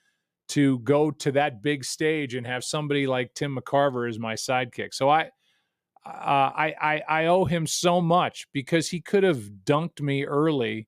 to go to that big stage and have somebody like Tim McCarver as my sidekick. So I uh, I, I, I owe him so much because he could have dunked me early